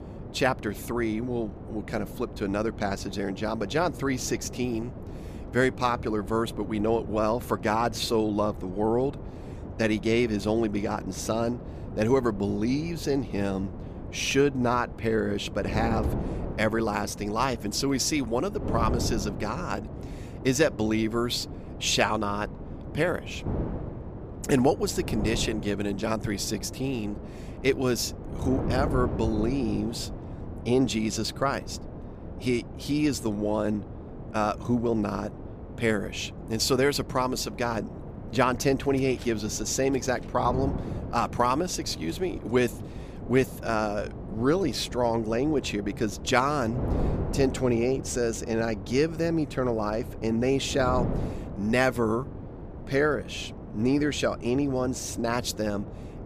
chapter three. We'll we'll kind of flip to another passage there in John, but John 3, 16, very popular verse, but we know it well. For God so loved the world that he gave his only begotten Son, that whoever believes in him should not perish but have everlasting life. And so we see one of the promises of God is that believers. Shall not perish, and what was the condition given in John three sixteen? It was whoever believes in Jesus Christ, he he is the one uh, who will not perish. And so there's a promise of God. John ten twenty eight gives us the same exact problem uh, promise. Excuse me with with uh, really strong language here because John. 1028 says, and I give them eternal life and they shall never perish. Neither shall anyone snatch them